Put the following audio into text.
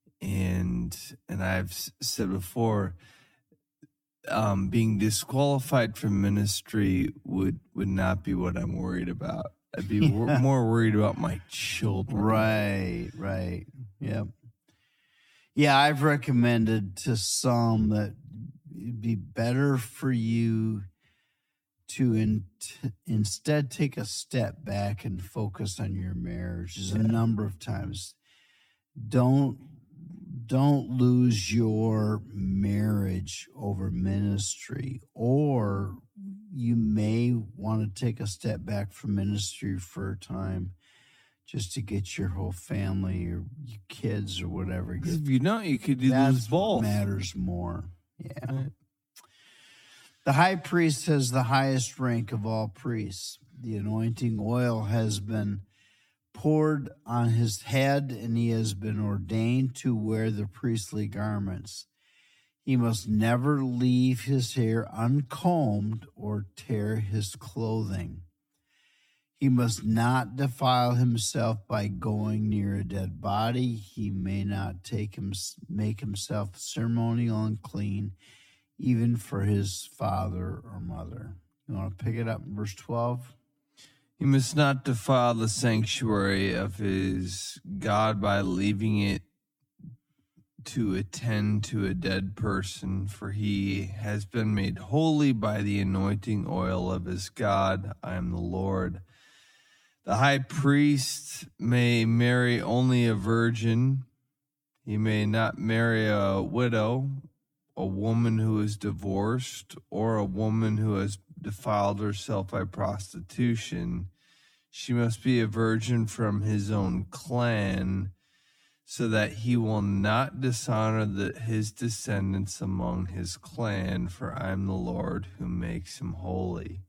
And, and I've said before, um, being disqualified from ministry would, would not be what I'm worried about. I'd be yeah. more worried about my children. Right, right. Yep. Yeah, I've recommended to some that it'd be better for you to in t- instead take a step back and focus on your marriage. Yeah. A number of times, don't don't lose your marriage over ministry, or you may want to take a step back from ministry for a time, just to get your whole family, or your kids, or whatever. If you don't, know, you could do this. That matters more? Yeah, right. the high priest has the highest rank of all priests. The anointing oil has been poured on his head, and he has been ordained to wear the priestly garments. He must never leave his hair uncombed or tear his clothing. He must not defile himself by going near a dead body. He may not take him, make himself ceremonial and clean, even for his father or mother. You wanna pick it up in verse 12? He must not defile the sanctuary of his God by leaving it to attend to a dead person, for he has been made holy by the anointing oil of his God. I am the Lord. The high priest may marry only a virgin, he may not marry a widow. A woman who is divorced or a woman who has defiled herself by prostitution, she must be a virgin from his own clan, so that he will not dishonor the, his descendants among his clan, for I am the Lord who makes him holy.